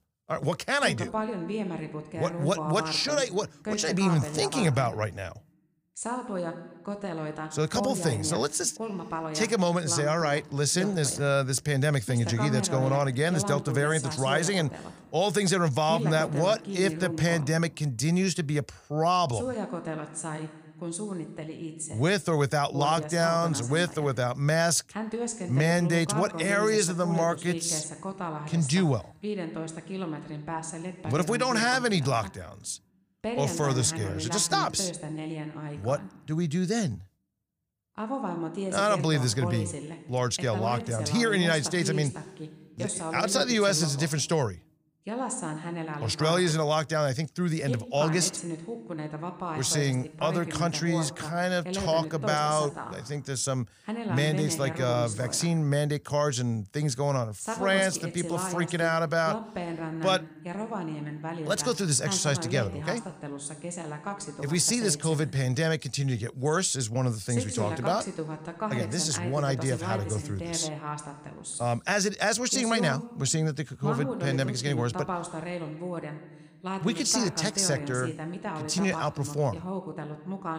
all right, what can i do what what what should i what what should i be even thinking about right now so a couple of things so let's just Take a moment and say, all right, listen, this, uh, this pandemic thing, Jiggy, that's going on again, this Delta variant that's rising and all the things that are involved in that. What if the pandemic continues to be a problem with or without lockdowns, with or without mask mandates? What areas of the markets can do well? What if we don't have any lockdowns or further scares? It just stops. What do we do then? I don't believe there's going to be large-scale lockdowns here in the United States. I mean, the, outside the U.S. is a different story. Australia is in a lockdown, I think, through the end of August. We're seeing other countries kind of talk about. I think there's some mandates, like uh, vaccine mandate cards and things going on in France that people are freaking out about. But let's go through this exercise together, okay? If we see this COVID pandemic continue to get worse, is one of the things we talked about. Again, this is one idea of how to go through this. Um, as it as we're seeing right now, we're seeing that the COVID pandemic is getting worse, but we could see the tech sector continue to outperform.